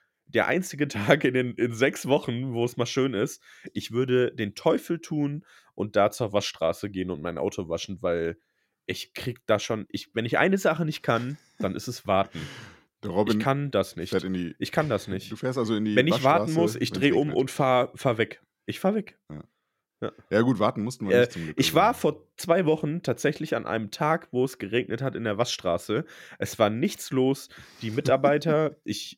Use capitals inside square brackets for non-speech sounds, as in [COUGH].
der einzige Tag in den in sechs Wochen, wo es mal schön ist, ich würde den Teufel tun und da zur Waschstraße gehen und mein Auto waschen, weil ich krieg da schon, ich, wenn ich eine Sache nicht kann, dann ist es warten. [LAUGHS] Robin ich kann das nicht. Die, ich kann das nicht. Du fährst also in die Wenn Waschstraße, ich warten muss, ich drehe ich um weg. und fahre fahr weg. Ich fahre weg. Ja. Ja. ja gut warten mussten wir nicht äh, zum Glück Ich war oder. vor zwei Wochen tatsächlich an einem Tag, wo es geregnet hat in der Waschstraße es war nichts los die Mitarbeiter [LAUGHS] ich